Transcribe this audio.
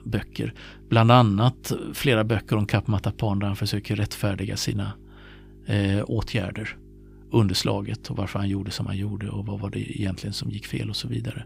böcker. Bland annat flera böcker om kapmat där han försöker rättfärdiga sina eh, åtgärder underslaget och varför han gjorde som han gjorde och vad var det egentligen som gick fel och så vidare.